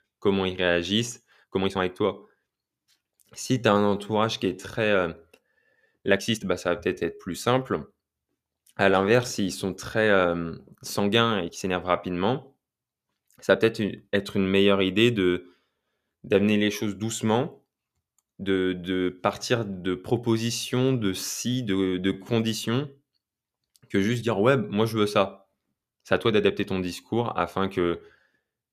comment ils réagissent. Comment ils sont avec toi. Si tu as un entourage qui est très euh, laxiste, bah, ça va peut-être être plus simple. À l'inverse, s'ils sont très euh, sanguins et qui s'énervent rapidement, ça va peut-être être une meilleure idée de, d'amener les choses doucement, de, de partir de propositions, de si, de, de conditions, que juste dire Ouais, moi je veux ça. C'est à toi d'adapter ton discours afin que